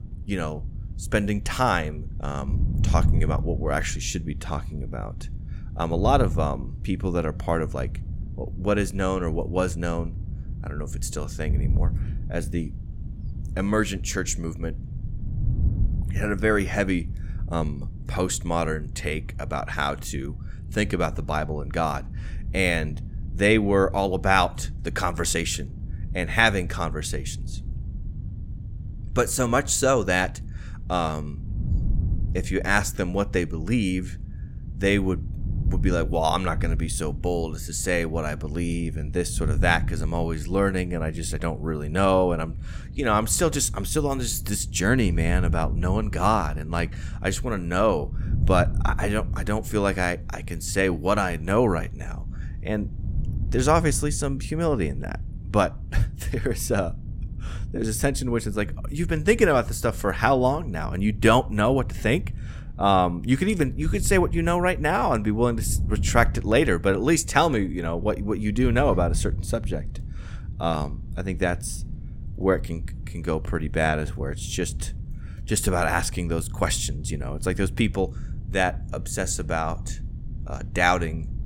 you know, spending time um, talking about what we actually should be talking about um, a lot of um, people that are part of like what is known or what was known, I don't know if it's still a thing anymore as the emergent church movement it had a very heavy um, postmodern take about how to think about the Bible and God and they were all about the conversation and having conversations but so much so that, um if you ask them what they believe they would would be like well i'm not going to be so bold as to say what i believe and this sort of that cuz i'm always learning and i just i don't really know and i'm you know i'm still just i'm still on this this journey man about knowing god and like i just want to know but I, I don't i don't feel like i i can say what i know right now and there's obviously some humility in that but there's a there's a sense in which it's like you've been thinking about this stuff for how long now, and you don't know what to think. Um, you can even you could say what you know right now and be willing to s- retract it later, but at least tell me you know what what you do know about a certain subject. Um, I think that's where it can can go pretty bad, is where it's just just about asking those questions. You know, it's like those people that obsess about uh, doubting